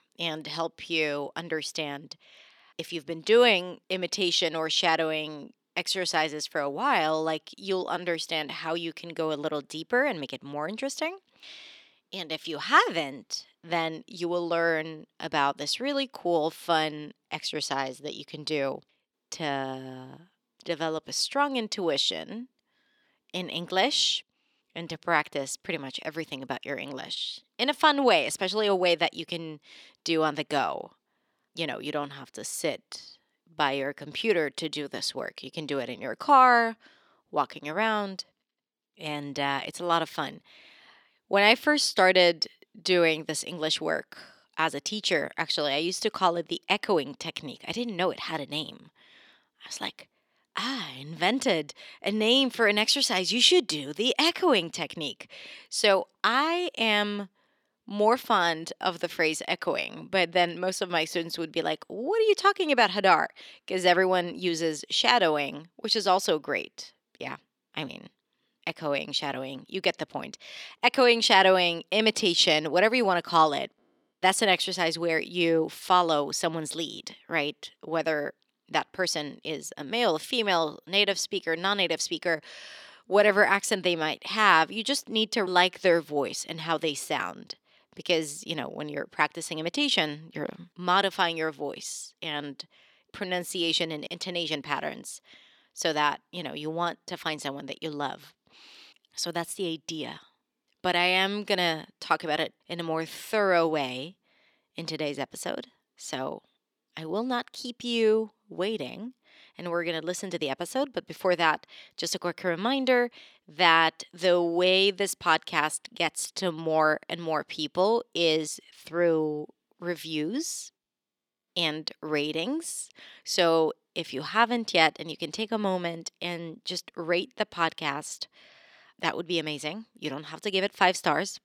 and help you understand if you've been doing imitation or shadowing exercises for a while, like you'll understand how you can go a little deeper and make it more interesting. And if you haven't, then you will learn about this really cool, fun. Exercise that you can do to develop a strong intuition in English and to practice pretty much everything about your English in a fun way, especially a way that you can do on the go. You know, you don't have to sit by your computer to do this work, you can do it in your car, walking around, and uh, it's a lot of fun. When I first started doing this English work, as a teacher actually i used to call it the echoing technique i didn't know it had a name i was like ah, i invented a name for an exercise you should do the echoing technique so i am more fond of the phrase echoing but then most of my students would be like what are you talking about hadar because everyone uses shadowing which is also great yeah i mean echoing shadowing you get the point echoing shadowing imitation whatever you want to call it that's an exercise where you follow someone's lead right whether that person is a male a female native speaker non-native speaker whatever accent they might have you just need to like their voice and how they sound because you know when you're practicing imitation you're modifying your voice and pronunciation and intonation patterns so that you know you want to find someone that you love so that's the idea but I am going to talk about it in a more thorough way in today's episode. So I will not keep you waiting. And we're going to listen to the episode. But before that, just a quick reminder that the way this podcast gets to more and more people is through reviews and ratings. So if you haven't yet, and you can take a moment and just rate the podcast. That would be amazing. You don't have to give it five stars,